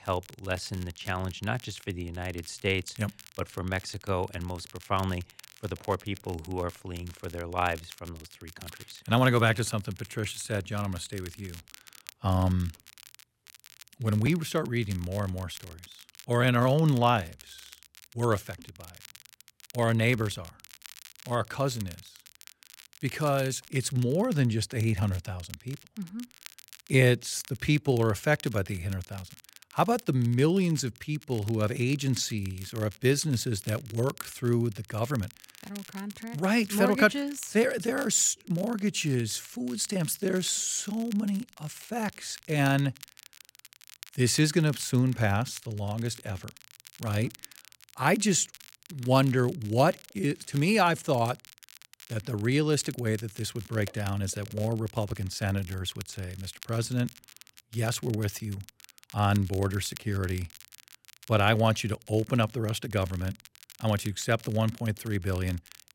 help lessen the challenge, not just for the United States, yep. but for Mexico and most profoundly for the poor people who are fleeing for their lives from those three countries. And I want to go back to something Patricia said. John, I'm going to stay with you. Um, when we start reading more and more stories, or in our own lives, we're affected by it, or our neighbors are, or our cousin is because it's more than just the 800,000 people. Mm-hmm. it's the people who are affected by the 800,000. how about the millions of people who have agencies or have businesses that work through the government? federal contracts. right, mortgages. federal contracts. There, there are mortgages, food stamps. there's so many effects. and this is going to soon pass the longest ever. right. Mm-hmm. i just wonder what is to me, i've thought. That the realistic way that this would break down is that more Republican senators would say, "Mr. President, yes, we're with you on border security, but I want you to open up the rest of government. I want you to accept the 1.3 billion